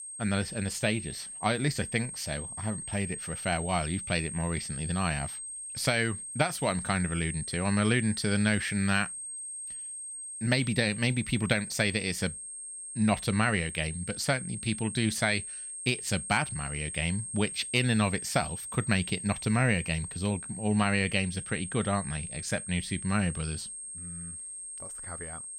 and the, and the stages, I, at least I think so. I haven't played it for a fair while. You've played it more recently than I have, so that's what I'm kind of alluding to. I'm alluding to the notion that maybe don't, maybe people don't say that it's a not a Mario game, but certainly people do say it's a bad Mario game, which in and of itself could make it not a Mario game because all all Mario games are pretty good, aren't they? Except New Super Mario Bros. Mm, that's the caveat.